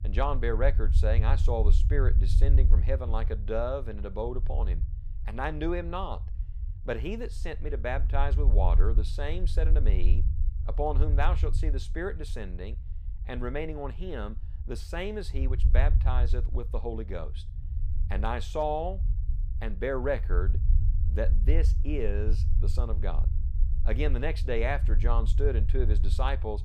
And John bare record, saying, I saw the Spirit descending from heaven like a dove, and it abode upon him. And I knew him not. But he that sent me to baptize with water, the same said unto me, Upon whom thou shalt see the Spirit descending, and remaining on him, the same as he which baptizeth with the Holy Ghost. And I saw and bare record that this is the Son of God. Again, the next day after, John stood and two of his disciples,